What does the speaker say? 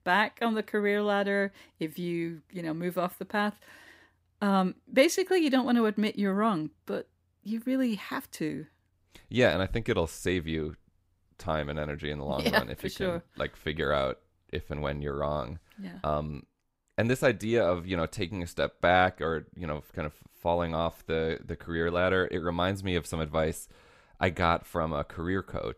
back on the career ladder if you, you know, move off the path. Um, basically, you don't want to admit you're wrong, but you really have to. Yeah. And I think it'll save you time and energy in the long yeah, run if you can sure. like figure out if and when you're wrong. Yeah. Um, and this idea of, you know, taking a step back or, you know, kind of falling off the the career ladder. It reminds me of some advice I got from a career